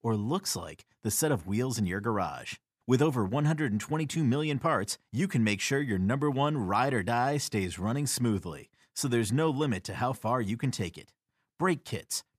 or looks like the set of wheels in your garage. With over 122 million parts, you can make sure your number one ride or die stays running smoothly, so there's no limit to how far you can take it. Brake kits,